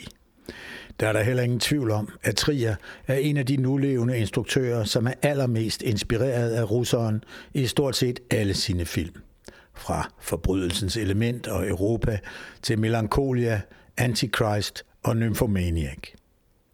der er der heller ingen tvivl om, at Trier er en af de nulevende instruktører, som er allermest inspireret af russeren i stort set alle sine film. Fra Forbrydelsens Element og Europa til Melancholia, Antichrist og Nymphomaniac.